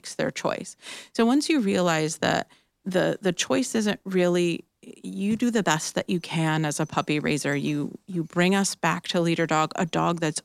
their choice so once you realize that the the choice isn't really you do the best that you can as a puppy raiser. You you bring us back to leader dog, a dog that's